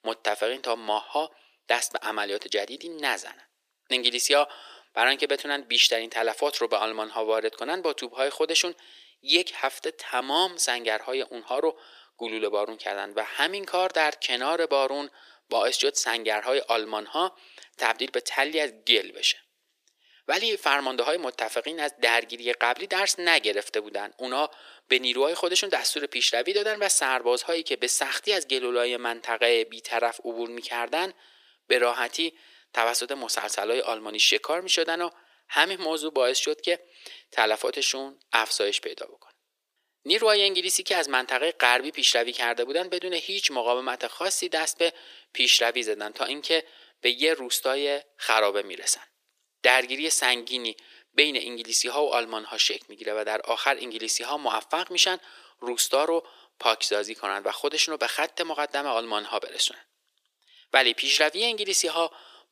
متفقین تا ماهها دست به عملیات جدیدی نزنن انگلیسی ها برای اینکه بتونن بیشترین تلفات رو به آلمان ها وارد کنن با توپ‌های خودشون یک هفته تمام سنگرهای اونها رو گلوله بارون کردن و همین کار در کنار بارون باعث شد سنگرهای آلمان ها تبدیل به تلی از گل بشه ولی فرمانده های متفقین از درگیری قبلی درس نگرفته بودند اونا به نیروهای خودشون دستور پیشروی دادن و سربازهایی که به سختی از گلولای منطقه بیطرف عبور میکردن به راحتی توسط مسلسلهای آلمانی شکار میشدن و همه موضوع باعث شد که تلفاتشون افزایش پیدا بکنه نیروهای انگلیسی که از منطقه غربی پیشروی کرده بودند بدون هیچ مقاومت خاصی دست به پیشروی زدن تا اینکه به یه روستای خرابه میرسن درگیری سنگینی بین انگلیسی ها و آلمان ها شکل میگیره و در آخر انگلیسی ها موفق میشن روستا رو پاکسازی کنند و خودشون رو به خط مقدم آلمان ها برسونن ولی پیشروی انگلیسی ها